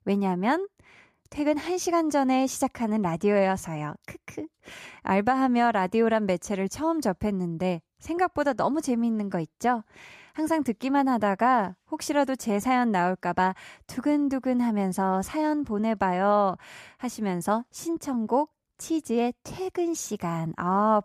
왜냐하면? 퇴근 1시간 전에 시작하는 라디오여서요. 크크. 알바하며 라디오란 매체를 처음 접했는데 생각보다 너무 재미있는 거 있죠? 항상 듣기만 하다가 혹시라도 제 사연 나올까 봐 두근두근 하면서 사연 보내 봐요. 하시면서 신청곡 치즈의 퇴근 시간 아,